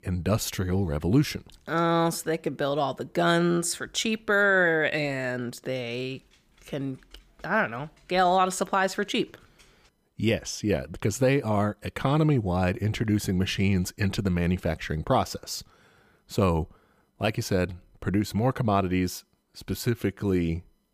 Industrial Revolution. Oh, so they could build all the guns for cheaper and they can I don't know, get a lot of supplies for cheap. Yes, yeah, because they are economy-wide introducing machines into the manufacturing process. So, like you said, produce more commodities, specifically